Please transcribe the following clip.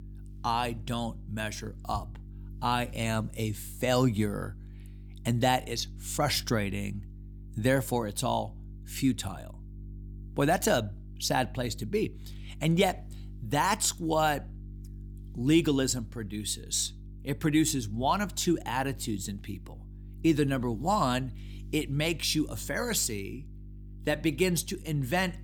i don't measure up I am a failure, and that is frustrating. Therefore, it's all futile. Boy, that's a sad place to be. And yet, that's what legalism produces. It produces one of two attitudes in people. Either number one, it makes you a Pharisee that begins to invent